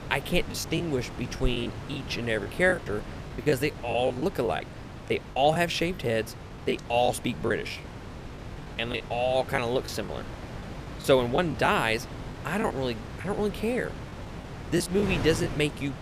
I can't distinguish between each and every character because they all look alike. They all have shaved heads, they all speak British, and they all kind of look similar. So when one dies, I don't really I don't really care. This movie doesn't make you